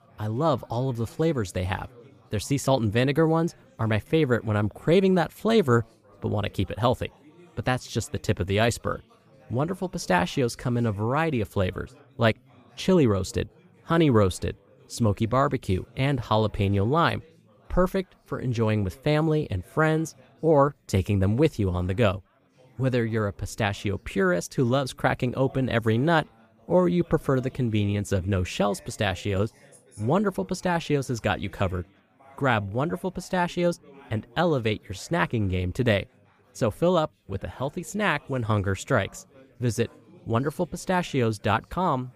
I love all of the flavors they have. Their sea salt and vinegar ones are my favorite when I'm craving that flavor, but want to keep it healthy. But that's just the tip of the iceberg. Wonderful pistachios come in a variety of flavors. Like chili roasted, honey roasted, smoky barbecue, and jalapeno lime, perfect for enjoying with family and friends or taking them with you on the go. Whether you're a pistachio purist who loves cracking open every nut or you prefer the convenience of no shells pistachios, Wonderful Pistachios has got you covered. Grab Wonderful Pistachios and elevate your snacking game today. So fill up with a healthy snack when hunger strikes. Visit wonderfulpistachios.com